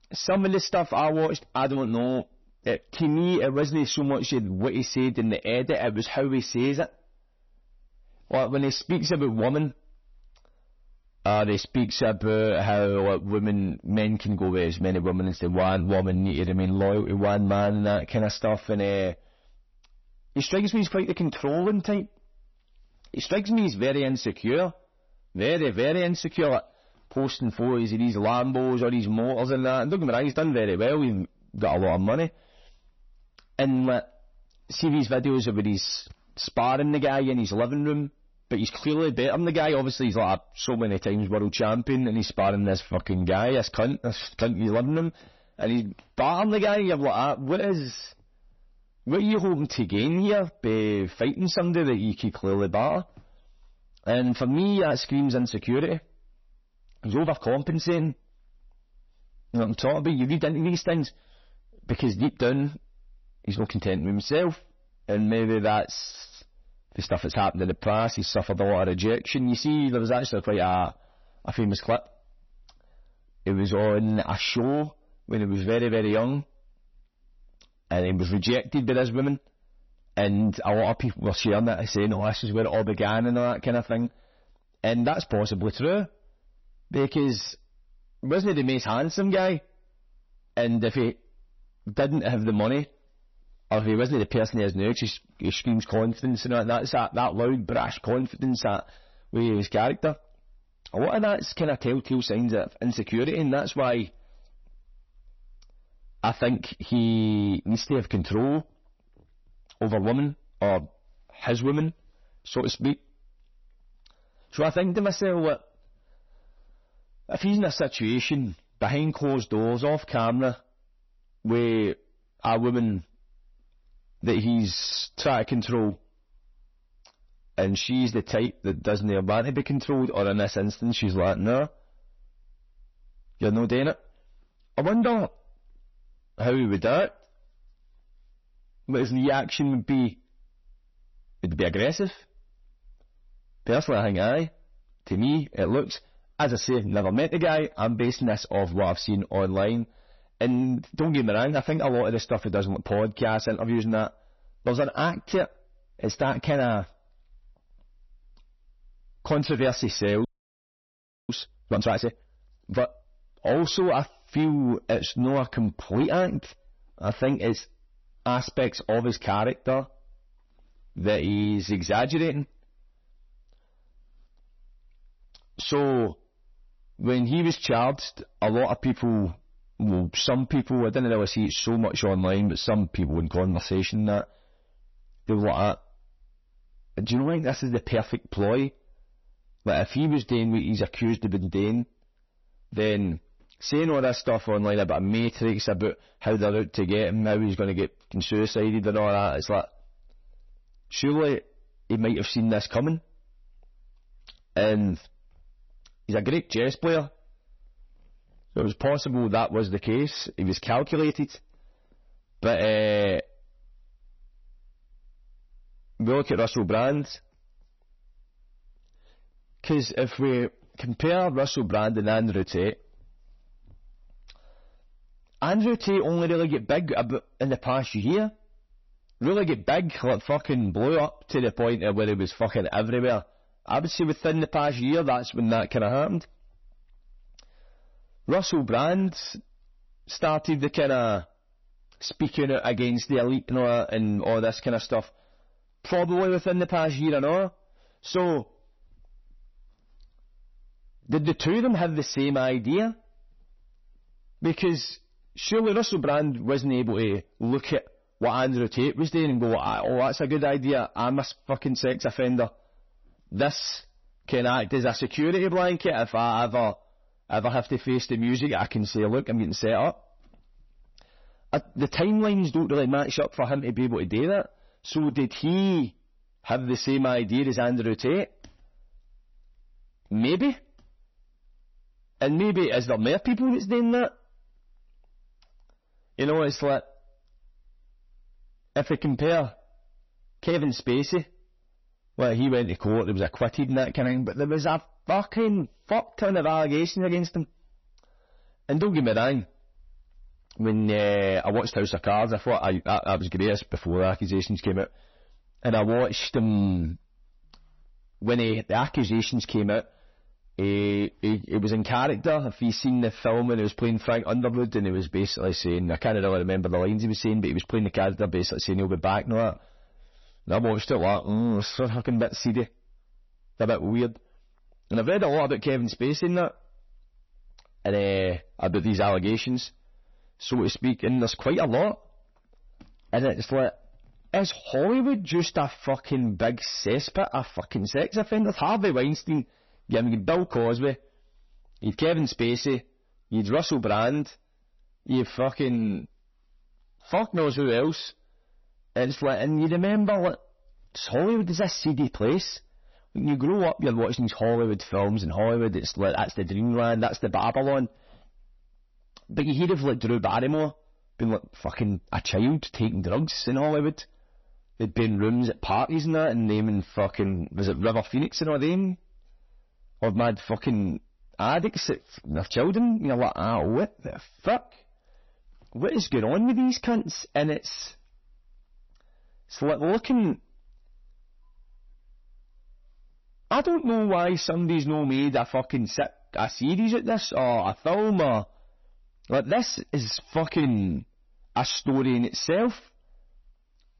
some of the stuff I watched, I don't know. It, to me, it wasn't so much what he said in the edit; it was how he says it. Like when he speaks about women, or he speaks about how like, women, men can go with as many women as they want. Woman needed, I mean, loyalty one man and that kind of stuff. And uh, it strikes me as quite the controlling type. It strikes me he's very insecure, very, very insecure posting photos of these lambos or these motors and that, and don't get me wrong, he's done very well, he's got a lot of money, and, like, see these videos of where he's sparring the guy in his living room, but he's clearly better than the guy, obviously he's, like, a, so many times world champion, and he's sparring this fucking guy, this cunt, this cunt in his living room, and he's battering the guy, you have, like, ah, what is, what are you hoping to gain here by fighting somebody that you could clearly batter? And for me, that screams insecurity. He's overcompensating. And I'm talking about, it. you read into these things because deep down, he's not content with himself, and maybe that's the stuff that's happened in the past. He's suffered a lot of rejection. You see, there was actually quite a, a famous clip. It was on a show when he was very very young, and he was rejected by this woman, and a lot of people were sharing that and saying, "No, oh, this is where it all began," and all that kind of thing, and that's possibly true. Because, wasn't he the most handsome guy? And if he didn't have the money, or if he wasn't the person he is now, he, he screams confidence and that that loud, brash confidence that of his character, a lot of that's kind of telltale signs of insecurity. And that's why I think he needs to have control over women or his women, so to speak. So I think to myself, what? Like, if he's in a situation behind closed doors, off camera, where a woman that he's trying to control, and she's the type that doesn't want to be controlled, or in this instance, she's like, nah, you're "No, you're not doing it." I wonder how he would act. What his reaction would be? Would be aggressive? Personally, I think aye. To me, it looks. As I say, never met the guy. I'm basing this off what I've seen online. And don't get me wrong, I think a lot of this stuff he does not the like podcast, interviews and that, there's an act to it. It's that kind of controversy sales. is what I'm trying to say. But also I feel it's not a complete act. I think it's aspects of his character that he's exaggerating. So when he was charged, a lot of people, well, some people, I didn't really see it so much online, but some people in conversation that they were like, Do you know, like, this is the perfect ploy? Like, if he was Dane, he's accused of being doing, then saying all this stuff online about a Matrix, about how they're out to get him, how he's going to get suicided, and all that, it's like, surely he might have seen this coming. And, He's a great chess player. It was possible that was the case. he was calculated, but uh, we look at Russell Brand. Because if we compare Russell Brand and Andrew Tate, Andrew Tate only really get big in the past year. Really get big. It like, fucking blew up to the point of where it was fucking everywhere. I would say within the past year, that's when that kind of happened. Russell Brand started the kind of speaking out against the elite and all, that, and all this kind of stuff, probably within the past year or not. So, did the two of them have the same idea? Because surely Russell Brand wasn't able to look at what Andrew Tate was doing and go, oh, that's a good idea. I'm a fucking sex offender. This can act as a security blanket. If I ever ever have to face the music, I can say, look, I'm getting set up. Uh, the timelines don't really match up for him to be able to do that. So did he have the same idea as Andrew Tate? Maybe. And maybe is there more people that's doing that? You know, it's like if you compare Kevin Spacey. Well, he went to court, he was acquitted and that kind of thing, but there was a fucking fuck ton of allegations against him. And don't get me wrong, when uh, I watched House of Cards, I thought I that was Grace before the accusations came out. And I watched him um, when he, the accusations came out, it he, he, he was in character. If you've seen the film and he was playing Frank Underwood and he was basically saying, I can't really remember the lines he was saying, but he was playing the character basically saying he'll be back and all that. And I watched still like mm, it's a fucking bit seedy, a bit weird, and I've read a lot about Kevin Spacey in that, uh, about these allegations, so to speak. And there's quite a lot, and it's like, is Hollywood just a fucking big cesspit of fucking sex offenders? Harvey Weinstein, you yeah, got I mean, Bill Cosby, you would Kevin Spacey, you would Russell Brand, you fucking fuck knows who else. It's like, and you remember, like, Hollywood is a seedy place. When you grow up, you're watching these Hollywood films, in Hollywood, it's like, that's the dreamland, that's the Babylon. But you hear of, like, Drew Barrymore being, like, fucking a child taking drugs in Hollywood. They'd be rooms at parties and that, and naming fucking, was it River Phoenix and all of them? Of mad fucking addicts and their children. And you're like, ah, oh, what the fuck? What is going on with these cunts? And it's, it's like looking. I don't know why somebody's no made a fucking si- a series at this or a film or like this is fucking a story in itself.